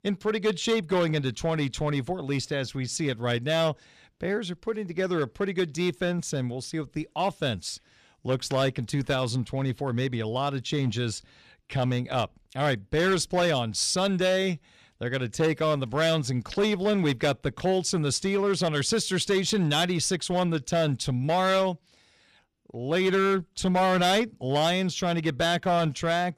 in pretty good shape going into 2024, at least as we see it right now. Bears are putting together a pretty good defense, and we'll see what the offense looks like in 2024. Maybe a lot of changes coming up. All right, Bears play on Sunday. They're going to take on the Browns in Cleveland. We've got the Colts and the Steelers on our sister station, 96 1 the ton tomorrow. Later tomorrow night, Lions trying to get back on track.